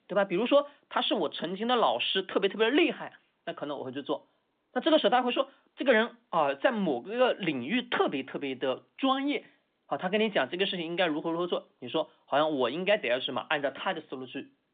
，对吧？比如说他是我曾经的老师，特别特别的厉害，那可能我会去做。那这个时候他会说，这个人啊、呃，在某个领域特别特别的专业。好，他跟你讲这个事情应该如何如何做，你说好像我应该得要什么，按照他的思路去